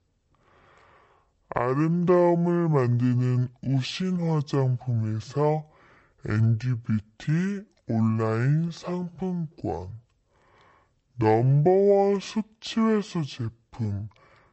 아름다움을 만드는 우신 화장품에서 앤듀 뷰티 온라인 상품권 넘버원 숙취해소 제품